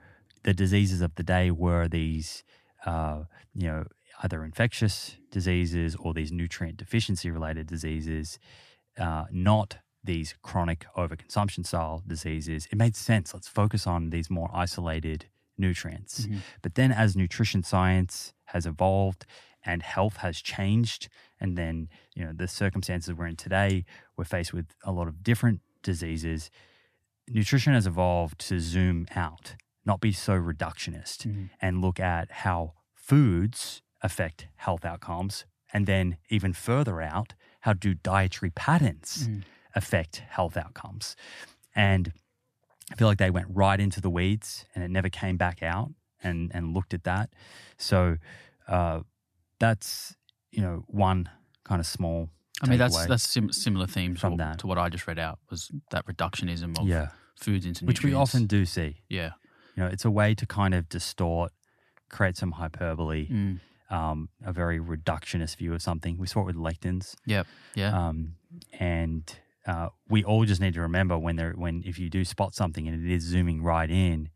the diseases of the day were these uh, you know Either infectious diseases or these nutrient deficiency related diseases, uh, not these chronic overconsumption style diseases. It made sense. Let's focus on these more isolated nutrients. Mm-hmm. But then, as nutrition science has evolved and health has changed, and then you know the circumstances we're in today, we're faced with a lot of different diseases. Nutrition has evolved to zoom out, not be so reductionist, mm-hmm. and look at how foods. Affect health outcomes, and then even further out, how do dietary patterns mm. affect health outcomes? And I feel like they went right into the weeds, and it never came back out, and, and looked at that. So uh, that's you know one kind of small. I mean, that's that's sim- similar theme that. to what I just read out was that reductionism of yeah. foods into which nutrients. we often do see. Yeah, you know, it's a way to kind of distort, create some hyperbole. Mm. Um, a very reductionist view of something, we saw it with lectins, yep. yeah yeah um, and uh, we all just need to remember when there, when if you do spot something and it is zooming right in,